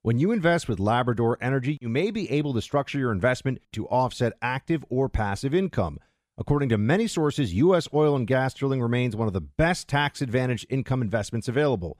when you invest with Labrador Energy, you may be able to structure your investment to offset active or passive income. According to many sources, U.S. oil and gas drilling remains one of the best tax advantaged income investments available.